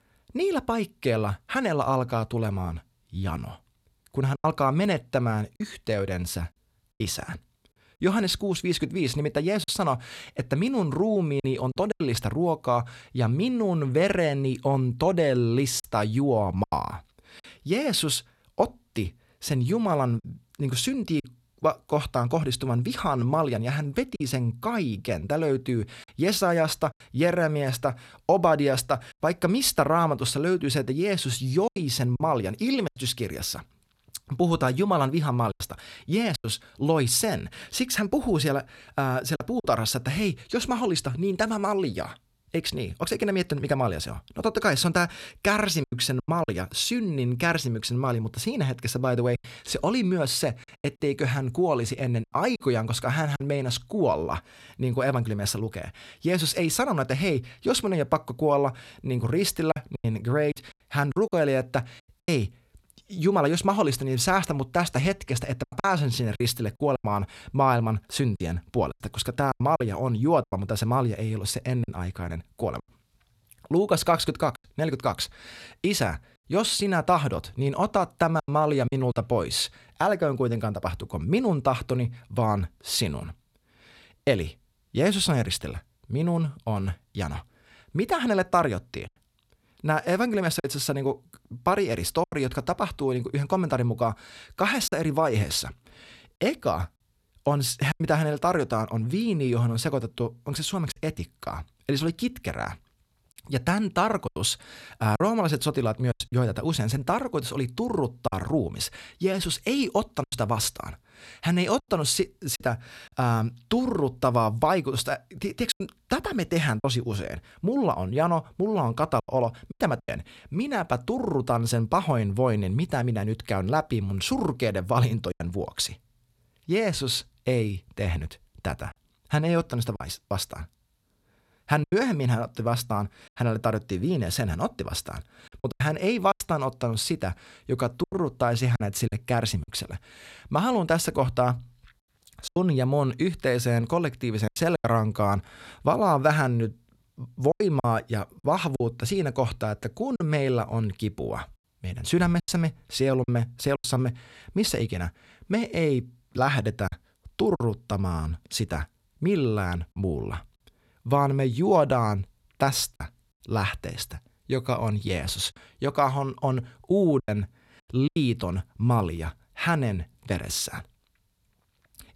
Niillä paikkeilla hänellä alkaa tulemaan jano, kun hän alkaa menettämään yhteydensä isään. Johannes 6,55 nimittäin Jeesus sanoi, että minun ruumiini on todellista ruokaa ja minun vereni on todellista juomaa. Jeesus otti sen Jumalan, niin syntiä kohtaan kohdistuvan vihan maljan ja hän veti sen kaiken. Tämä löytyy Jesajasta, Jeremiasta, Obadiasta. Vaikka mistä raamatussa löytyy se, että Jeesus joi sen maljan ilmestyskirjassa. Puhutaan Jumalan vihan maljasta. Jeesus loi sen. Siksi hän puhuu siellä, äh, siellä puutarhassa, että hei, jos mahdollista, niin tämä mallia. Eikö niin? Onko ikinä miettinyt, mikä malja se on? No totta kai, se on tämä kärsimyksen malja, synnin kärsimyksen malja, mutta siinä hetkessä, by the way, se oli myös se, etteikö hän kuolisi ennen aikojaan, koska hän hän meinasi kuolla, niin kuin evankeliumissa lukee. Jeesus ei sanonut, että hei, jos mun ei ole pakko kuolla niin kuin ristillä, niin great. Hän rukoili, että ei, Jumala, jos mahdollista, niin säästä mut tästä hetkestä, että mä pääsen sinne ristille kuolemaan maailman syntien puolesta, koska tämä malja on juotava, mutta se malja ei ole se ennenaikainen kuolema. Luukas 22, 42. Isä, jos sinä tahdot, niin ota tämä malja minulta pois. Älköön kuitenkaan tapahtuko minun tahtoni, vaan sinun. Eli Jeesus on ristillä. Minun on jano. Mitä hänelle tarjottiin? Nämä evankelimessa on itse asiassa niinku pari eri story, jotka tapahtuu niinku yhden kommentaarin mukaan kahdessa eri vaiheessa. Eka on, mitä hänelle tarjotaan, on viini, johon on sekoitettu, onko se suomeksi etikkaa. Eli se oli kitkerää. Ja tämän tarkoitus, roomalaiset sotilaat myös, joita usein, sen tarkoitus oli turruttaa ruumis. Jeesus ei ottanut sitä vastaan. Hän ei ottanut sitä, sitä ää, turruttavaa vaikutusta. Tietysti, tätä me tehdään tosi usein. Mulla on jano, mulla on katalo olo. Mitä mä teen? Minäpä turrutan sen pahoinvoinnin, mitä minä nyt käyn läpi mun surkeiden valintojen vuoksi. Jeesus ei tehnyt tätä. Hän ei ottanut sitä vastaan. Hän myöhemmin hän otti vastaan, hänelle tarjottiin viine ja sen hän otti vastaan, mutta hän ei vastaanottanut sitä, joka turruttaisi hänet sille kärsimykselle. Mä haluan tässä kohtaa sun ja mon yhteiseen kollektiiviseen selkärankaan valaan vähän nyt voimaa ja vahvuutta siinä kohtaa, että kun meillä on kipua meidän sydämessämme, sielumme, sielussamme, missä ikinä, me ei lähdetä turruttamaan sitä millään muulla vaan me juodaan tästä lähteestä, joka on Jeesus, joka on, on uuden liiton malja hänen veressään.